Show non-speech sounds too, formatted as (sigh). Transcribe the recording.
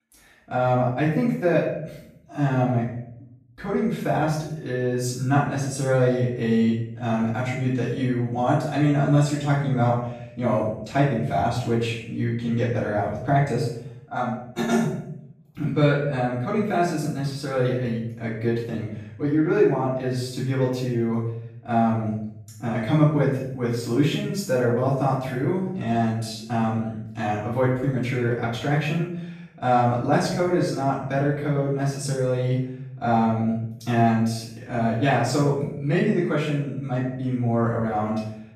um, i think that um, coding fast is not necessarily a um, attribute that you want i mean unless you're talking about you know typing fast which you can get better at with practice um, (clears throat) but um, coding fast isn't necessarily a, a good thing what you really want is to be able to um, uh, come up with with solutions that are well thought through and um, and avoid premature abstraction. Um, less code is not better code necessarily. Um, and uh, yeah, so maybe the question might be more around